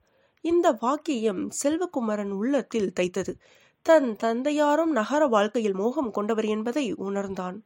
இந்த வாக்கியம் செல்வகுமரன் உள்ளத்தில் தைத்தது தன் தந்தையாரும் நகர வாழ்க்கையில் மோகம் கொண்டவர் என்பதை